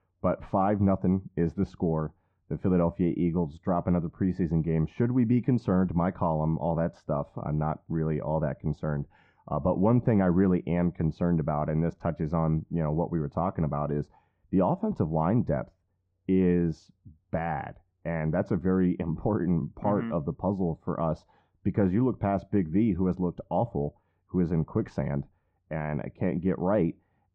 but 5 0 is the score. The Philadelphia Eagles drop another preseason game. Should we be concerned? My column, all that stuff. I'm not really all that concerned. Uh, but one thing I really am concerned about, and this touches on you know what we were talking about, is the offensive line depth is bad, and that's a very important part mm-hmm. of the puzzle for us because you look past Big V, who has looked awful, who is in quicksand, and can't get right.